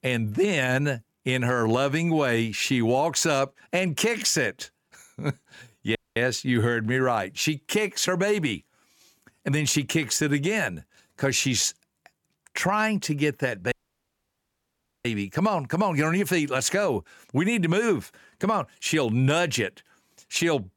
And then, in her loving way, she walks up and kicks it. yes, you heard me right. She kicks her baby and then she kicks it again. Because she's trying to get that baby. Come on, come on, get on your feet. Let's go. We need to move. Come on. She'll nudge it. She'll